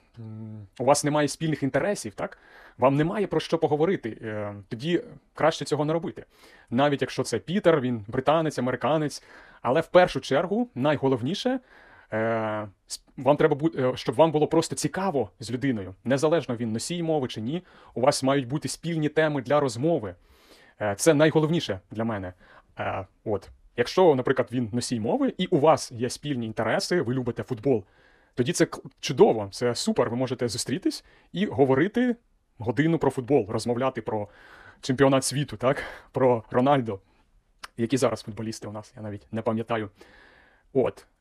у вас немає спільних інтересів, так? Вам немає про що поговорити. Тоді краще цього не робити. Навіть якщо це Пітер, він британець, американець. Але в першу чергу найголовніше вам треба бу- щоб вам було просто цікаво з людиною, незалежно він носій мови чи ні, у вас мають бути спільні теми для розмови. Це найголовніше для мене. От, якщо, наприклад, він носій мови, і у вас є спільні інтереси, ви любите футбол, тоді це чудово, це супер. Ви можете зустрітись і говорити. Годину про футбол розмовляти про чемпіонат світу, так? про Рональдо. Які зараз футболісти у нас, я навіть не пам'ятаю, От.